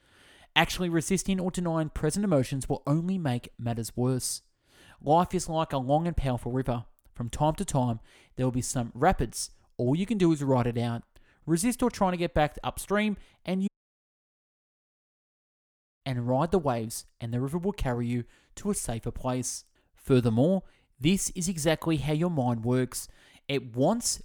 actually resisting or denying present emotions will only make matters worse life is like a long and powerful river from time to time there will be some rapids all you can do is ride it out resist or trying to get back upstream and you and ride the waves and the river will carry you to a safer place furthermore this is exactly how your mind works it wants